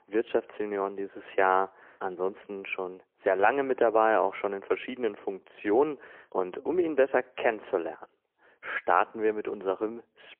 Wirtschaftsunionen dieses Jahr. Ansonsten schon sehr lange mit dabei, auch schon in verschiedenen Funktionen und um ihn besser kennenzulernen. Starten wir mit unserem